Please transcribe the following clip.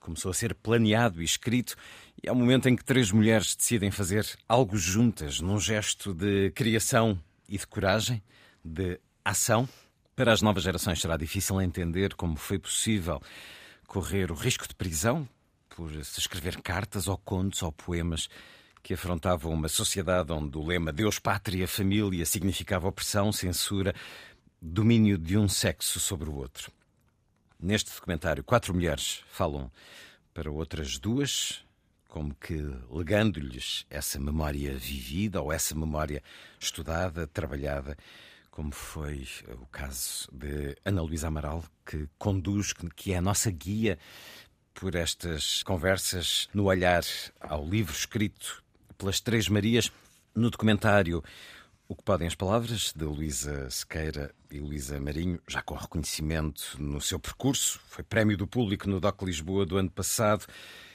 começou a ser planeado e escrito, e é o um momento em que três mulheres decidem fazer algo juntas, num gesto de criação e de coragem, de ação. Para as novas gerações será difícil entender como foi possível correr o risco de prisão por se escrever cartas ou contos ou poemas que afrontavam uma sociedade onde o lema Deus, pátria, família significava opressão, censura, domínio de um sexo sobre o outro. Neste documentário, quatro mulheres falam para outras duas, como que legando-lhes essa memória vivida ou essa memória estudada, trabalhada. Como foi o caso de Ana Luísa Amaral, que conduz, que é a nossa guia por estas conversas no olhar ao livro escrito pelas Três Marias, no documentário O que Podem as Palavras, de Luísa Sequeira e Luísa Marinho, já com reconhecimento no seu percurso. Foi prémio do público no DOC Lisboa do ano passado.